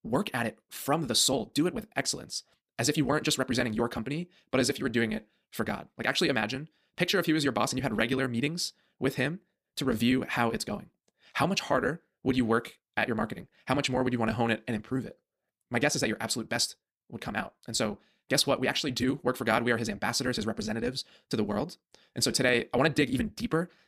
work at it from the soul, do it with excellence, as if you weren't just representing your company, but as if you were doing it for God. Like actually imagine, picture if he was your boss and you had regular meetings with him to review how it's going. How much harder would you work at your marketing? How much more would you want to hone it and improve it? My guess is that your absolute best would come out. And so, guess what? We actually do work for God. We are his ambassadors, his representatives to the world. And so, today, I want to dig even deeper